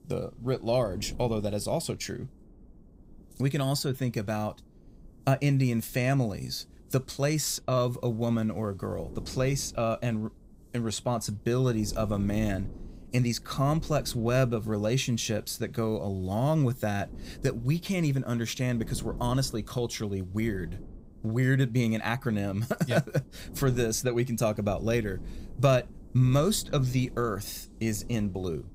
the writ large, although that is also true. We can also think about uh, Indian families, the place of a woman or a girl, the place uh, and, and responsibilities of a man in these complex web of relationships that go along with that, that we can't even understand because we're honestly culturally weird, weird at being an acronym yeah. for this that we can talk about later, but. Most of the earth is in blue